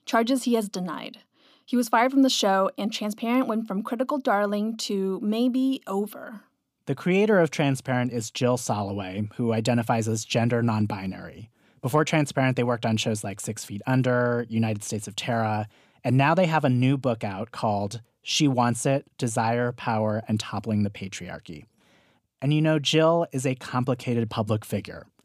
charges he has denied he was fired from the show and transparent went from critical darling to maybe over the creator of transparent is jill soloway who identifies as gender non-binary before transparent they worked on shows like six feet under united states of terra and now they have a new book out called she wants it desire power and toppling the patriarchy and you know jill is a complicated public figure